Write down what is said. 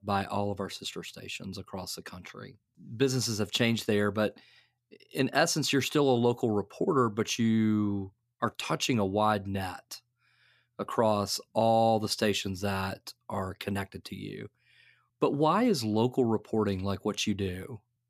by all of our sister stations across the country businesses have changed there but in essence you're still a local reporter but you are touching a wide net Across all the stations that are connected to you. But why is local reporting like what you do